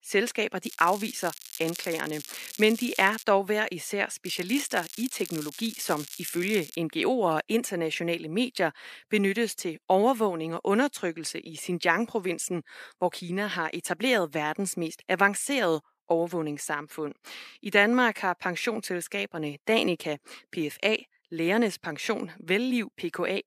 selskaber, de afviser anklagerne. Men de er dog hver især specialister i teknologi, som ifølge NGO'er og internationale medier benyttes til overvågning og undertrykkelse i xinjiang provinsen hvor Kina har etableret verdens mest avancerede overvågningssamfund. I Danmark har pensionsselskaberne Danica, PFA, Lærernes Pension, Velliv, PKA